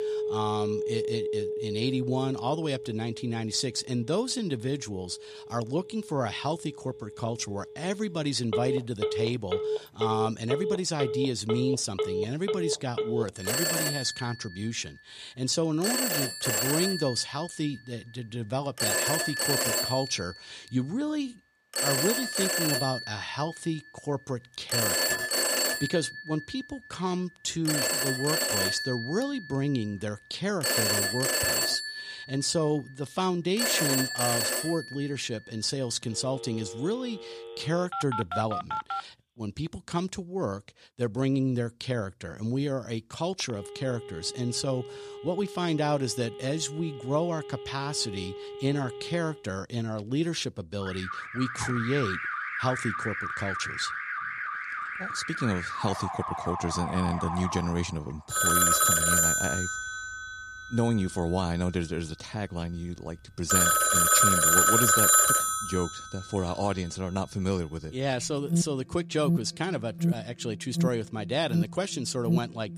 um, in, in eighty one, all the way up to nineteen ninety six, and those individuals are looking for a healthy corporate culture where everybody's invited to the table, um, and everybody's ideas mean something, and everybody's got worth, and everybody has contribution. And so, in order to to bring those healthy, to develop that healthy corporate culture, you really are really thinking about a healthy corporate character. Because when people come to the workplace, they're really bringing their character to the workplace. And so the foundation of Fort Leadership and Sales Consulting is really character development. When people come to work, they're bringing their character, and we are a culture of characters. And so, what we find out is that as we grow our capacity in our character, in our leadership ability, we create healthy corporate cultures. Well, speaking of healthy corporate cultures, and, and, and the new generation of employees coming in, I, I've. Knowing you for a while, I know there's there's a tagline you like to present in the chamber. What what is that quick joke that for our audience that are not familiar with it? Yeah, so so the quick joke was kind of a actually a true story with my dad. And the question sort of went like